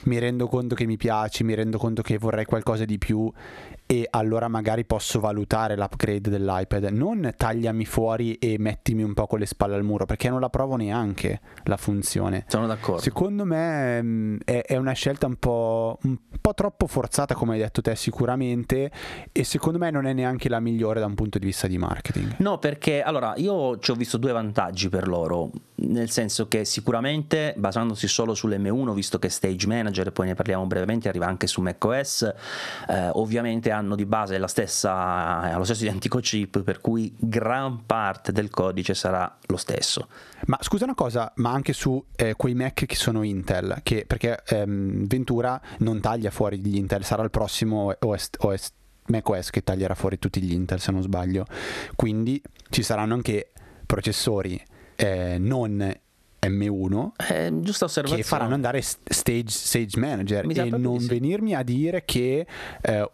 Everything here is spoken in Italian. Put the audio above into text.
mi rendo conto che mi piace, mi rendo conto che vorrei qualcosa di più e allora magari posso valutare l'upgrade dell'iPad, non tagliami fuori e mettimi un po' con le spalle al muro, perché non la provo neanche la funzione. Sono d'accordo. Secondo me è, è una scelta un po', un po' troppo forzata, come hai detto te sicuramente. E secondo me non è neanche la migliore da un punto di vista di marketing. No, perché, allora, io ci ho visto due vantaggi per loro, nel senso che sicuramente, basandosi solo sull'M1, visto che è stage manager, poi ne parliamo brevemente, arriva anche su macOS, eh, ovviamente hanno di base la stessa, lo stesso identico chip, per cui gran parte del codice sarà lo stesso. Ma scusa una cosa, ma anche su eh, quei Mac che sono Intel, che, perché ehm, Ventura non taglia fuori gli Intel, sarà il prossimo OS... OS MacOS che taglierà fuori tutti gli Intel se non sbaglio. Quindi ci saranno anche processori eh, non M1 eh, che faranno andare stage, stage manager. e Non sì. venirmi a dire che